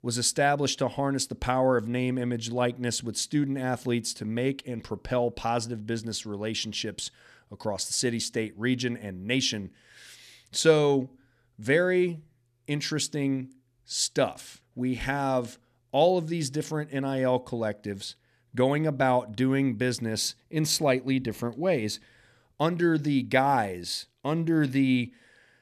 was established to harness the power of name image likeness with student athletes to make and propel positive business relationships across the city state region and nation so very interesting stuff we have all of these different nil collectives Going about doing business in slightly different ways under the guise, under the